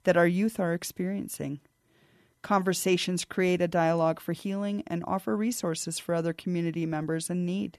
that our youth are experiencing. Conversations create a dialogue for healing and offer resources for other community members in need.